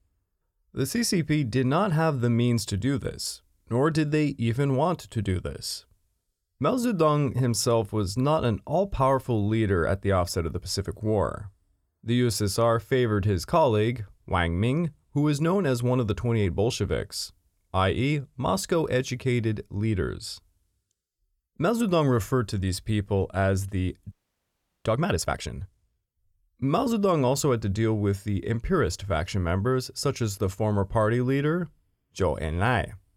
The CCP did not have the means to do this, nor did they even want to do this. Mao Zedong himself was not an all powerful leader at the offset of the Pacific War. The USSR favored his colleague, Wang Ming. Who was known as one of the 28 Bolsheviks, i.e., Moscow educated leaders? Mao Zedong referred to these people as the Dogmatist faction. Mao Zedong also had to deal with the Imperialist faction members, such as the former party leader Zhou Enlai,